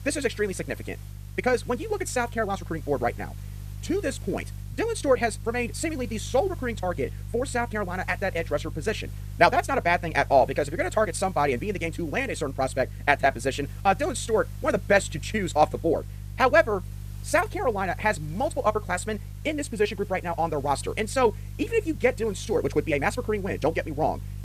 this is extremely significant. Because when you look at South Carolina's recruiting board right now, to this point, Dylan Stewart has remained seemingly the sole recruiting target for South Carolina at that edge rusher position. Now, that's not a bad thing at all, because if you're going to target somebody and be in the game to land a certain prospect at that position, uh, Dylan Stewart, one of the best to choose off the board. However, South Carolina has multiple upperclassmen. In this position group right now on the roster, and so even if you get Dylan Stewart, which would be a massive recurring win, don't get me wrong,